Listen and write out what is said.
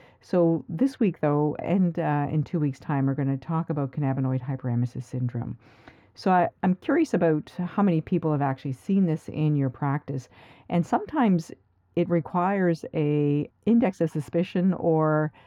so this week though and uh, in two weeks time we're going to talk about cannabinoid hyperemesis syndrome so I, i'm curious about how many people have actually seen this in your practice and sometimes it requires a index of suspicion or